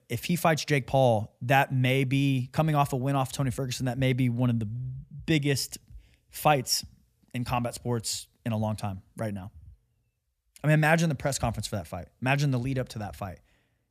if he fights Jake Paul, that may be coming off a win off Tony Ferguson. That may be one of the biggest fights in combat sports in a long time. Right now, I mean, imagine the press conference for that fight. Imagine the lead up to that fight.